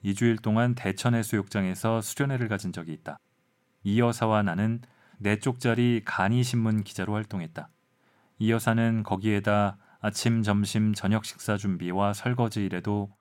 2주일 동안 대천해수욕장에서 수련회를 가진 적이 있다. 이여사와 나는 내쪽 자리 간이 신문 기자로 활동했다. 이여사는 거기에다 아침, 점심, 저녁 식사 준비와 설거지 일에도